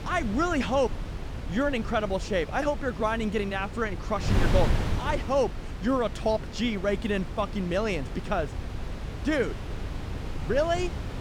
I really hope. You're in incredible shape. I hope you're grinding, getting after it, and crushing your goals. I hope you're a top G raking in fucking millions because, dude, really?